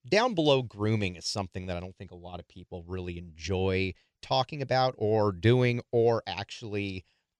Down below, grooming is something that I don't think a lot of people really enjoy talking about or doing, or actually,